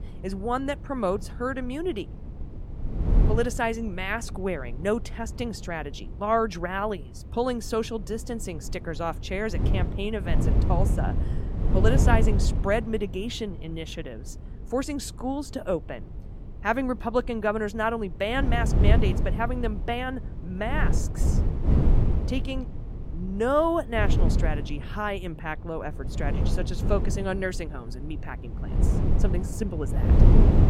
is one that promotes herd immunity. Politicizing mask wearing, no testing strategy, large rallies, pulling social distancing stickers off chairs at campaign events in Tulsa, politicizing spread mitigation initiatives forcing schools to open having republican governors not only ban mask mandates but having them ban masks taking no national strategy high impact low effort strategy such as focusing on nursing homes and meatpacking plants something as simple as that